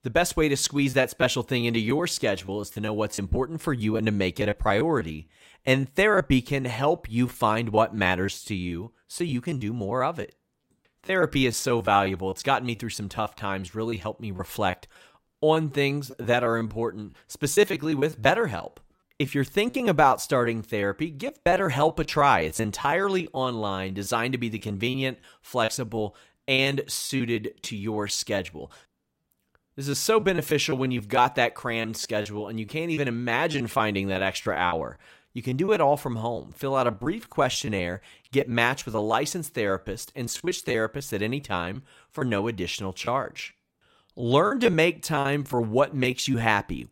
The best way to squeeze that special thing into your schedule is to know what's important for you and to make it a priority. And therapy can help you find what matters to you so you can do more of it. Therapy is so valuable. It's gotten me through some tough times, really helped me reflect on things that are important specifically with betterhelp if you're thinking about starting therapy give betterhelp a try it's entirely online designed to be the convenient flexible and suited to your schedule this is so beneficial when you've got that crammed schedule and you can't even imagine finding that extra hour you can do it all from home fill out a brief questionnaire get matched with a licensed therapist and switch therapists at any time for no additional charge Learn to make time for what makes you happy